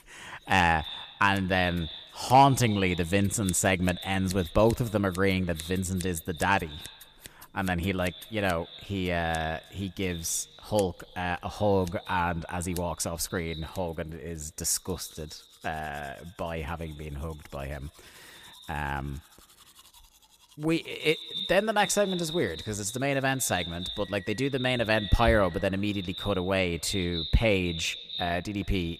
uh, and then hauntingly, the Vincent segment ends with both of them agreeing that Vincent is the daddy and then he like you know he uh, he gives hulk uh, a hug and as he walks off screen hulk is disgusted uh, by having been hugged by him um, we it, then the next segment is weird because it's the main event segment but like they do the main event pyro but then immediately cut away to page uh, DDP